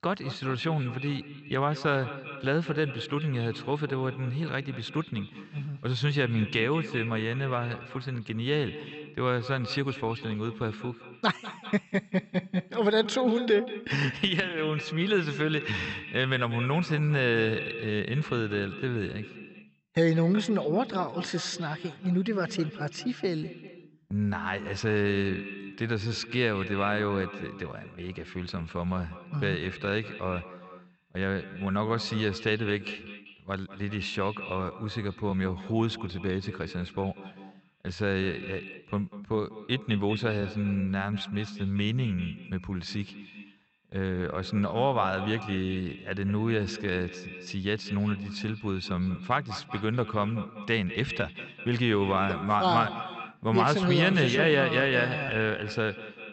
godt i situationen, fordi jeg var så glad for den beslutning, jeg havde truffet. Det var den helt rigtig beslutning. Uh-huh. Og så synes jeg, at min gave til Marianne var fuldstændig genial. Det var sådan en cirkusforestilling ude på Afuk. og hvordan tog hun det? Ja, hun smilede selvfølgelig, men om hun nogensinde indfredede det, det ved jeg ikke. Havde I nogen sådan en overdragelsessnak egentlig, nu det var til en partifælde? Nej, altså det der så sker jo, det var jo, at det var mega følsomt for mig uh-huh. bagefter. ikke, og, og jeg må nok også sige, at jeg stadigvæk var lidt i chok og usikker på, om jeg overhovedet skulle tilbage til Christiansborg. Altså, ja, på, på et niveau, så har jeg sådan nærmest mistet meningen med politik, øh, og sådan overvejede virkelig, er det nu, jeg skal t- sige ja til nogle af de tilbud, som faktisk begyndte at komme dagen efter, hvilket jo var var, var, var ja. meget smirrende. Ja, ja, ja. ja, ja, ja, ja. Altså,